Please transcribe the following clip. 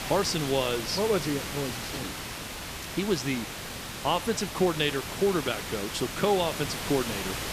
Harson was what was he at Boise State? He was the offensive coordinator, quarterback coach, so co-offensive coordinator.